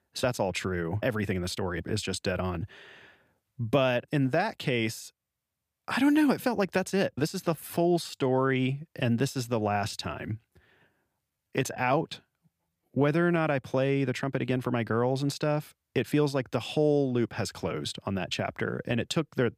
So that's all true. Everything in the story is just dead on. But in that case, I don't know. It felt like that's it. This is the full story, and this is the last time. It's out. Whether or not I play the trumpet again for my girls and stuff, it feels like the whole loop has closed on that chapter. And it took the,